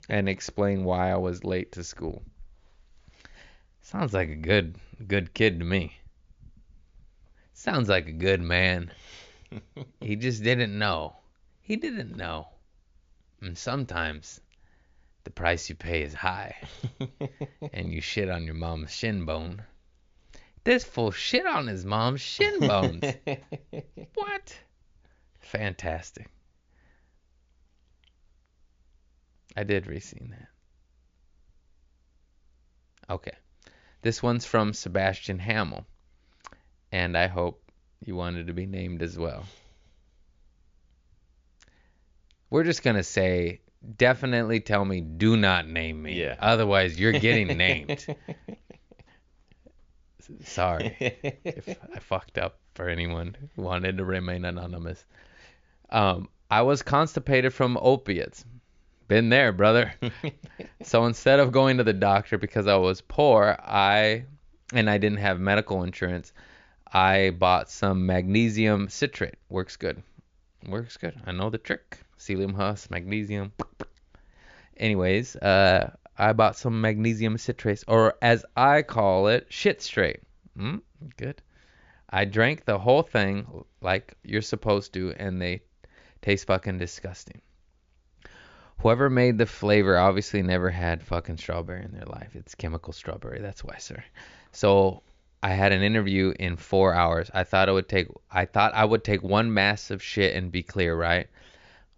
and explain why I was late to school. Sounds like a good, good kid to me. Sounds like a good man. He just didn't know. He didn't know. And sometimes, the price you pay is high. and you shit on your mom's shin bone. This fool shit on his mom's shin bones. what? Fantastic. I did seen that. Okay. This one's from Sebastian Hamel, and I hope you wanted to be named as well. We're just gonna say definitely tell me. Do not name me, yeah. Otherwise, you're getting named. Sorry if I fucked up for anyone who wanted to remain anonymous. Um, I was constipated from opiates been there brother so instead of going to the doctor because I was poor I and I didn't have medical insurance I bought some magnesium citrate works good works good I know the trick Celium hus magnesium anyways uh I bought some magnesium citrate or as I call it shit straight mm-hmm. good I drank the whole thing like you're supposed to and they taste fucking disgusting Whoever made the flavor obviously never had fucking strawberry in their life. It's chemical strawberry. That's why, sir. So I had an interview in four hours. I thought it would take. I thought I would take one mass of shit and be clear, right?